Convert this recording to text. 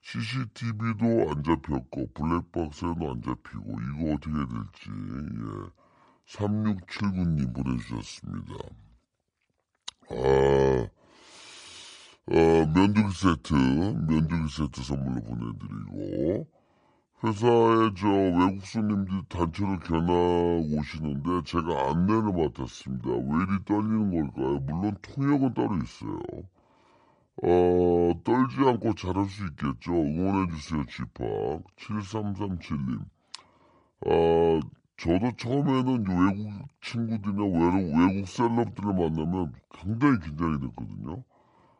CCTV도 안 잡혔고 블랙박스에도 안 잡히고 이거 어떻게 해야 될지. 예. 3679님 보내 주셨습니다. 아, 아. 면두기 세트. 면도기 세트 선물로 보내 드리고 회사에 저 외국 손님들 이 단체로 견학 오시는데 제가 안내를 맡았습니다. 왜이리 떨리는 걸까? 요 물론 통역은 따로 있어요. 아, 떨지 않고 잘할 수 있겠죠. 응원해 주세요, 지팍. 7337님. 아~ 저도 처음에는 외국 친구들이나 외국, 외국 셀럽들을 만나면 굉장히 긴장이 됐거든요